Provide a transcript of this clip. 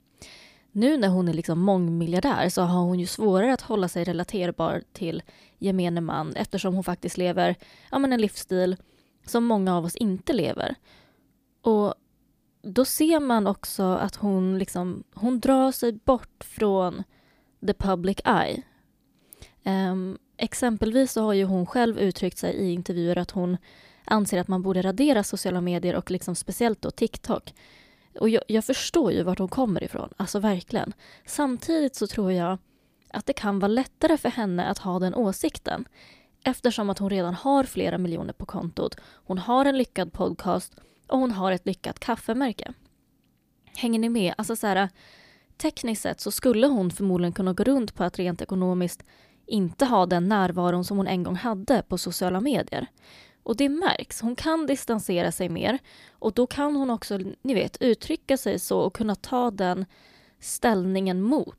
Nu när hon är liksom mångmiljardär så har hon ju svårare att hålla sig relaterbar till gemene man eftersom hon faktiskt lever ja, en livsstil som många av oss inte lever. Och Då ser man också att hon, liksom, hon drar sig bort från the public eye. Um, exempelvis så har ju hon själv uttryckt sig i intervjuer att hon anser att man borde radera sociala medier och liksom speciellt då Tiktok. Och jag, jag förstår ju vart hon kommer ifrån, alltså verkligen. Samtidigt så tror jag att det kan vara lättare för henne att ha den åsikten eftersom att hon redan har flera miljoner på kontot. Hon har en lyckad podcast och hon har ett lyckat kaffemärke. Hänger ni med? Alltså så här, Tekniskt sett så skulle hon förmodligen kunna gå runt på att rent ekonomiskt inte ha den närvaron som hon en gång hade på sociala medier. Och det märks. Hon kan distansera sig mer och då kan hon också, ni vet, uttrycka sig så och kunna ta den ställningen